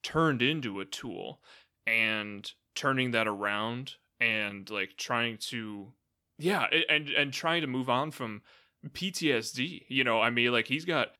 turned into a tool and turning that around and like trying to yeah and and trying to move on from PTSD, you know. I mean, like he's got